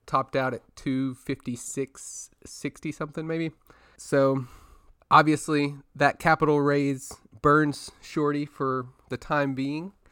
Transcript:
topped out at 256 60 something maybe. So obviously that capital raise burns shorty for the time being.